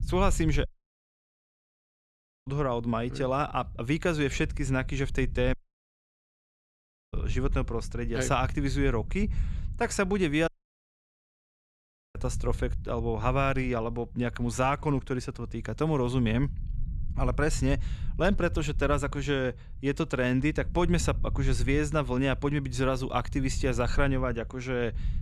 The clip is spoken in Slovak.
Súhlasím, že odhora od majiteľa a vykazuje všetky znaky, že v tej téme, životného prostredia Hej. sa aktivizuje roky, tak sa bude vyjadrovať katastrofe alebo havárii alebo nejakému zákonu, ktorý sa to týka. Tomu rozumiem. Ale presne, len preto, že teraz akože je to trendy, tak poďme sa akože zviezť na vlne a poďme byť zrazu aktivisti a zachraňovať akože